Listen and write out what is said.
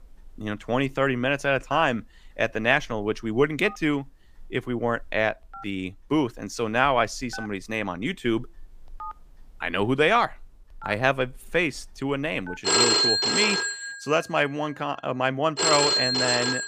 you know 20 30 minutes at a time at the national which we wouldn't get to if we weren't at the booth and so now i see somebody's name on youtube i know who they are i have a face to a name which is really cool for me so that's my one con- uh, my one pro and then